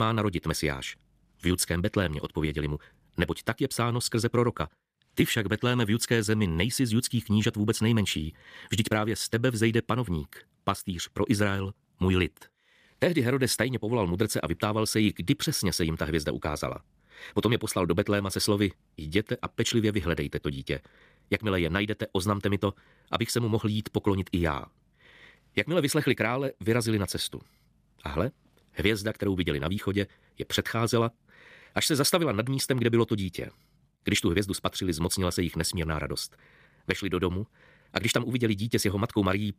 narodit mesiáš. V judském Betlémě odpověděli mu, neboť tak je psáno skrze proroka. Ty však, Betléme, v judské zemi nejsi z judských knížat vůbec nejmenší. Vždyť právě z tebe vzejde panovník, pastýř pro Izrael, můj lid. Tehdy Herodes stejně povolal mudrce a vyptával se jí, kdy přesně se jim ta hvězda ukázala. Potom je poslal do Betléma se slovy Jděte a pečlivě vyhledejte to dítě. Jakmile je najdete, oznamte mi to, abych se mu mohl jít poklonit i já. Jakmile vyslechli krále, vyrazili na cestu. A hle, hvězda, kterou viděli na východě, je předcházela, až se zastavila nad místem, kde bylo to dítě. Když tu hvězdu spatřili, zmocnila se jich nesmírná radost. Vešli do domu a když tam uviděli dítě s jeho matkou Marií,